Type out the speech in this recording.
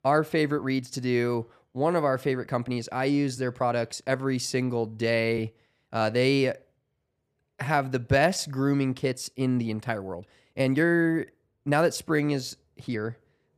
our favorite reads to do one of our favorite companies i use their products every single day uh, they have the best grooming kits in the entire world and you're now that spring is here